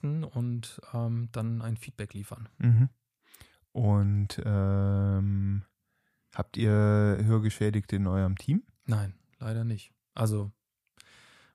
und ähm, dann ein Feedback liefern. Mhm. Und ähm, habt ihr Hörgeschädigte in eurem Team? Nein, leider nicht. Also.